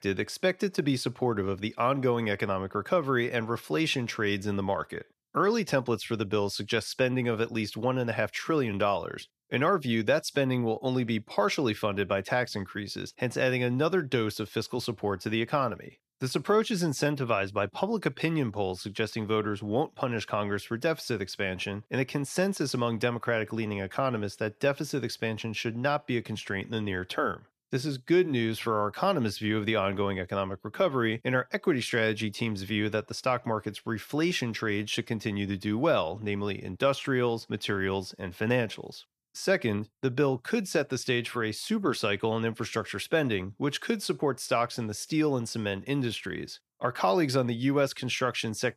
expect it to be supportive of the ongoing economic recovery and reflation trades in the market. Early templates for the bill suggest spending of at least $1.5 trillion. In our view, that spending will only be partially funded by tax increases, hence, adding another dose of fiscal support to the economy. This approach is incentivized by public opinion polls suggesting voters won't punish Congress for deficit expansion, and a consensus among Democratic leaning economists that deficit expansion should not be a constraint in the near term. This is good news for our economists' view of the ongoing economic recovery, and our equity strategy team's view that the stock market's reflation trade should continue to do well, namely, industrials, materials, and financials. Second, the bill could set the stage for a supercycle in infrastructure spending, which could support stocks in the steel and cement industries. Our colleagues on the U.S. construction